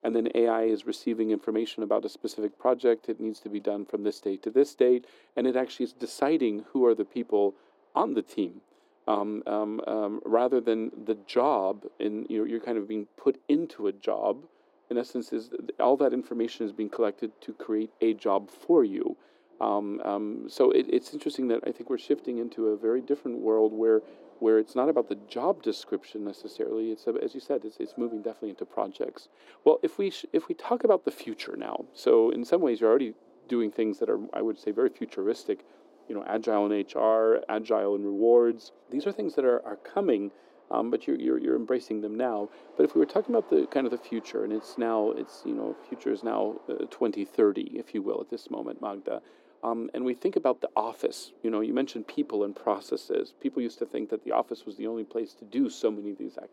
and then AI is receiving information about a specific project. It needs to be done from this date to this date, and it actually is deciding who are the people on the team. Um, um, um, rather than the job, and you know you're kind of being put into a job, in essence, is all that information is being collected to create a job for you. Um um so it, it's interesting that I think we're shifting into a very different world where where it's not about the job description necessarily. It's, as you said, it's it's moving definitely into projects. well, if we sh- if we talk about the future now, so in some ways, you're already doing things that are, I would say very futuristic you know agile in hr agile in rewards these are things that are are coming um, but you're, you're you're embracing them now. But if we were talking about the kind of the future, and it's now, it's you know, future is now uh, twenty thirty, if you will, at this moment, Magda. Um, and we think about the office. You know, you mentioned people and processes. People used to think that the office was the only place to do so many of these